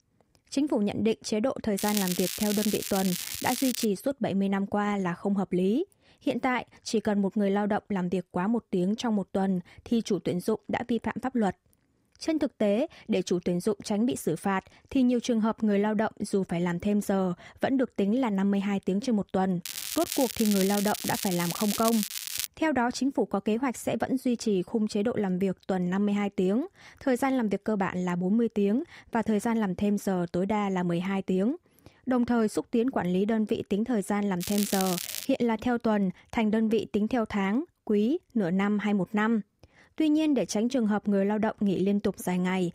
Chính phủ nhận định chế độ thời gian làm việc theo đơn vị tuần đã duy trì suốt 70 năm qua là không hợp lý. Hiện tại, chỉ cần một người lao động làm việc quá một tiếng trong một tuần thì chủ tuyển dụng đã vi phạm pháp luật. Trên thực tế, để chủ tuyển dụng tránh bị xử phạt thì nhiều trường hợp người lao động dù phải làm thêm giờ vẫn được tính là 52 tiếng trên một tuần, rốt cuộc thì người lao động đã phải làm không công. Theo đó, chính phủ có kế hoạch sẽ vẫn duy trì khung chế độ làm việc tuần 52 tiếng, thời gian làm việc cơ bản là 40 tiếng và thời gian làm thêm giờ tối đa là 12 tiếng đồng thời xúc tiến quản lý đơn vị tính thời gian làm thêm giờ, hiện là theo tuần, thành đơn vị tính theo tháng, quý, nửa năm hay một năm. Tuy nhiên, để tránh trường hợp người lao động nghỉ liên tục dài ngày